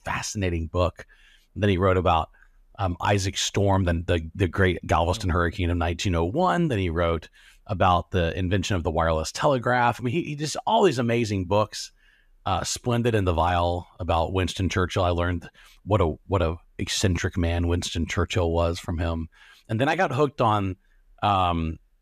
Fascinating book. Then he wrote about um, Isaac Storm. Then the the Great Galveston Hurricane of 1901. Then he wrote about the invention of the wireless telegraph. I mean, he he just all these amazing books. uh, "Splendid and the Vile" about Winston Churchill. I learned what a what a eccentric man Winston Churchill was from him. And then I got hooked on. Um